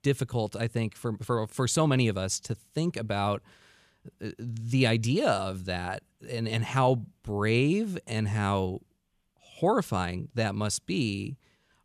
difficult. I think for for for so many of us to think about. The idea of that, and and how brave and how horrifying that must be.